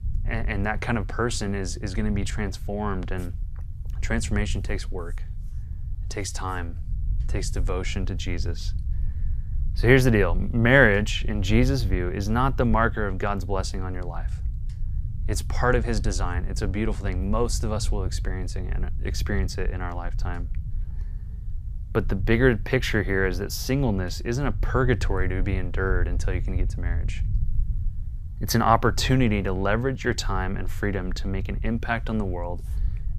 and that kind of person is, is gonna be transformed and transformation takes work it takes time it takes devotion to jesus so here's the deal. Marriage, in Jesus' view, is not the marker of God's blessing on your life. It's part of His design. It's a beautiful thing. Most of us will experience it in our lifetime. But the bigger picture here is that singleness isn't a purgatory to be endured until you can get to marriage. It's an opportunity to leverage your time and freedom to make an impact on the world